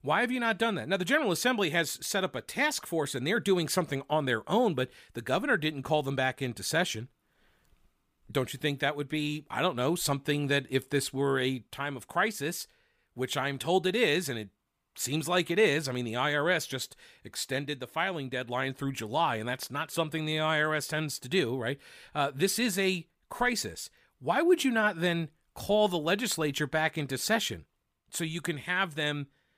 Why have you not done that? Now, the General Assembly has set up a task force and they're doing something on their own, but the governor didn't call them back into session. Don't you think that would be, I don't know, something that if this were a time of crisis, which I'm told it is, and it Seems like it is. I mean, the IRS just extended the filing deadline through July, and that's not something the IRS tends to do, right? Uh, this is a crisis. Why would you not then call the legislature back into session so you can have them